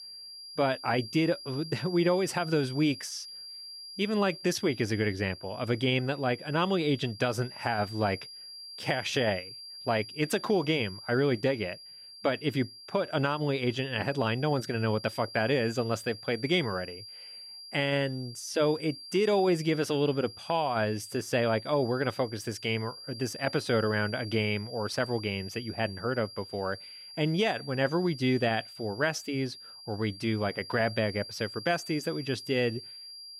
but I did, we'd always have those weeks, even like this week is a good example of a game that like anomaly agent doesn't have like cachet. Like, it's a cool game. I really dig it. But if you put Anomaly Agent in a headline, no one's going to know what the fuck that is unless they've played the game already. And so it did always give us a little bit of pause to say, like, oh, we're going to focus this game or this episode around a game or several games that you hadn't heard of before. And yet, whenever we do that for Resties or we do like a grab bag episode for Besties that we just did,